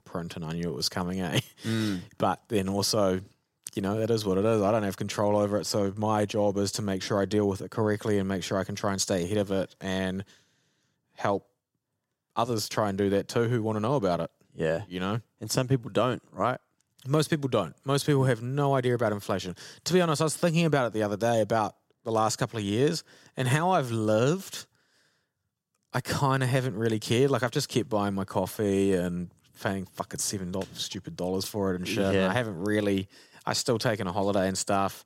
print and I knew it was coming, eh? Mm. But then also, you know that is what it is. I don't have control over it, so my job is to make sure I deal with it correctly and make sure I can try and stay ahead of it and help others try and do that too, who want to know about it. Yeah, you know, and some people don't, right? Most people don't. Most people have no idea about inflation. To be honest, I was thinking about it the other day about the last couple of years and how I've lived. I kind of haven't really cared. Like I've just kept buying my coffee and paying fucking seven stupid dollars for it and shit. Yeah. And I haven't really. I still taken a holiday and stuff,